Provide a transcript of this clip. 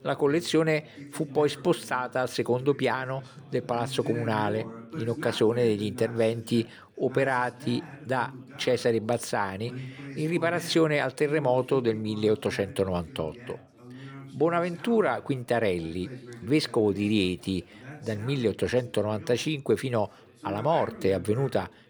la collezione fu poi spostata al secondo piano del Palazzo Comunale in occasione degli interventi operati da Cesare Bazzani in riparazione al terremoto del 1898. Buonaventura Quintarelli, vescovo di Rieti dal 1895 fino alla morte avvenuta